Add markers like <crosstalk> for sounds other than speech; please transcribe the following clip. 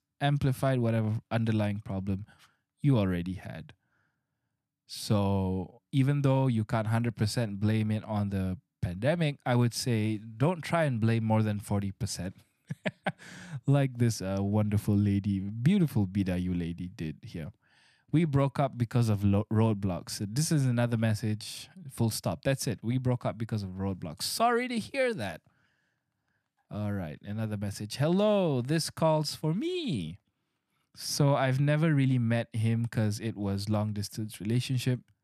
amplified whatever underlying problem you already had so even though you can't 100% blame it on the pandemic i would say don't try and blame more than 40% <laughs> like this uh, wonderful lady beautiful bda lady did here we broke up because of lo- roadblocks this is another message full stop that's it we broke up because of roadblocks sorry to hear that all right another message hello this calls for me so i've never really met him because it was long distance relationship